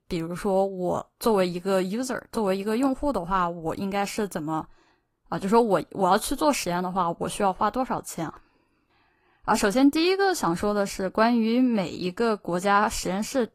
比如说我作为一个 user，作为一个用户的话，我应该是怎么啊？就说我我要去做实验的话，我需要花多少钱、啊啊，首先第一个想说的是，关于每一个国家实验室